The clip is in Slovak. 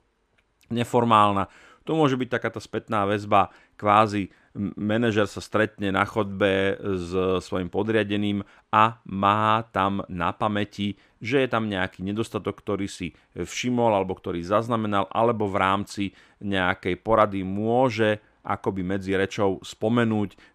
Neformálna. To môže byť takáto spätná väzba kvázi Menežer sa stretne na chodbe s svojim podriadeným a má tam na pamäti, že je tam nejaký nedostatok, ktorý si všimol alebo ktorý zaznamenal alebo v rámci nejakej porady môže ako by medzi rečou spomenúť,